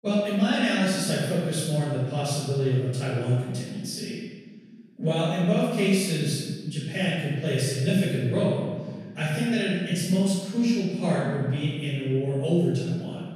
well in my analysis i focus more on the possibility of a taiwan contingency while in both cases japan could play a significant role I think that it, its most crucial part would be in a war over Taiwan.